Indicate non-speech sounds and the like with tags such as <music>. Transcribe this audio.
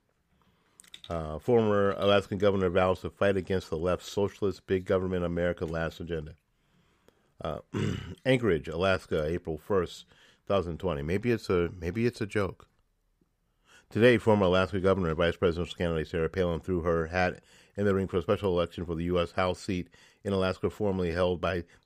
Uh, former Alaskan governor vows to fight against the left, socialist, big government, America last agenda. Uh, <clears throat> Anchorage, Alaska, April first, two thousand twenty. Maybe it's a maybe it's a joke. Today, former Alaska governor and vice presidential candidate Sarah Palin threw her hat in the ring for a special election for the U.S. House seat in Alaska, formerly held by